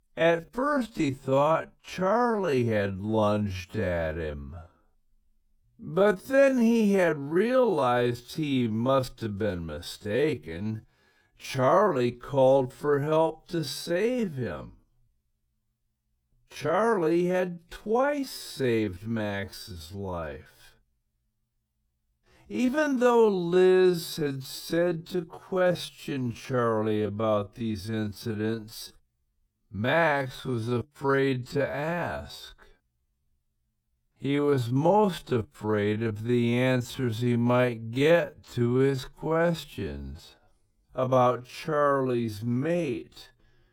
At first he thought Charlie had lunged at him. But then he had realized he must have been mistaken. Charlie called for help to save him. Charlie had twice saved Max's life. Even though Liz had said to question Charlie about these incidents, Max was afraid to ask. He was most afraid of the answers he might get to his questions about Charlie's mate